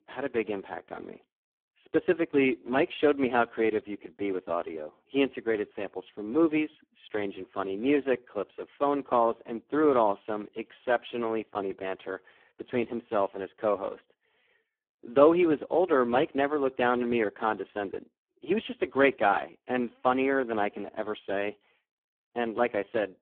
had a big impact on me specifically mike showed me how creative you could be with audio he integrated samples from movies strange and funny music clips of phone calls and threw it all some exceptionally funny banter between himself and his co-host Though he was older, Mike never looked down on me or condescended. He was just a great guy, and funnier than I can ever say. And like I said,